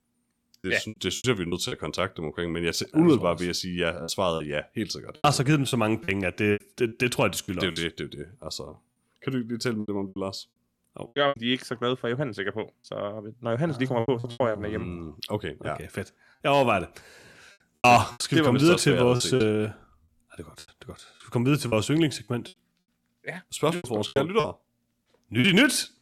Det, ja. sy- det synes, jeg, vi er nødt til at kontakte dem omkring, men jeg er ud ved at sige ja, at svaret er ja, helt sikkert. Lars har givet dem så mange penge, at det, det, det, det tror jeg, de skylder det er det, også. det er det. Altså, kan du lige tale med dem om det, Lars? No. Ja, men de er ikke så glade for, at Johannes er på. Så, når Johannes lige ja. kommer på, så tror jeg, at er hjemme. Okay, ja. okay fedt. Jeg overvejer det. Ja. Nå, skal det, det vi komme det, det videre til vores... Uh, ja, det er godt, det er godt. Skal vi komme videre til vores yndlingssegment? Ja. Spørgsmål for vores Nyt i nyt?